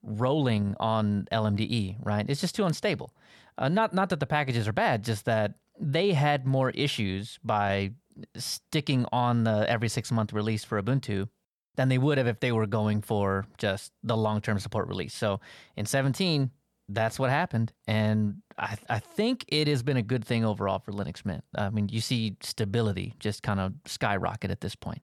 rolling on LMDE. Right, it's just too unstable. Uh, not not that the packages are bad, just that they had more issues by sticking on the every six month release for Ubuntu than they would have if they were going for just the long term support release. So in seventeen. That's what happened, and I I think it has been a good thing overall for Linux Mint. I mean, you see stability just kind of skyrocket at this point.